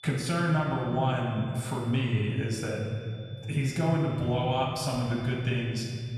concern number 1 for me is that he's going to blow up some of the good things